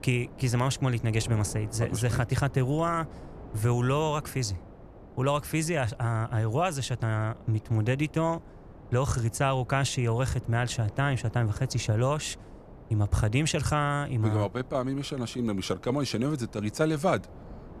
כי, כי זה ממש כמו להתנגש הוא לא רק פיזי, האירוע הזה שאתה מתמודד איתו לאורך ריצה ארוכה שהיא אורכת מעל שעתיים, שעתיים וחצי, שלוש, עם הפחדים שלך, עם וגם ה... וגם הרבה פעמים יש אנשים, למשל כמוהם, שאני אוהב את זה, את הריצה לבד.